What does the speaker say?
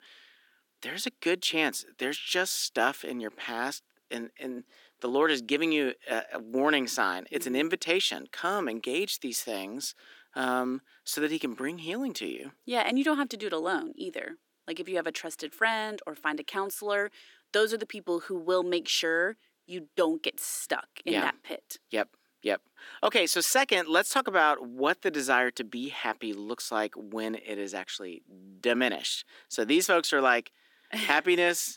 There's a good chance there's just stuff in your past and and the Lord is giving you a, a warning sign. It's mm-hmm. an invitation. Come engage these things um, so that he can bring healing to you. Yeah, and you don't have to do it alone either. Like if you have a trusted friend or find a counselor, those are the people who will make sure you don't get stuck in yeah. that pit. Yep. Yep. Okay, so second, let's talk about what the desire to be happy looks like when it is actually diminished. So these folks are like Happiness